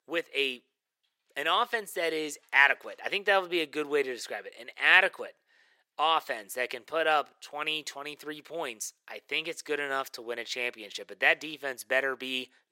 with a an offense that is adequate. I think that would be a good way to describe it. An adequate offense that can put up 20, 23 points. I think it's good enough to win a championship, but that defense better be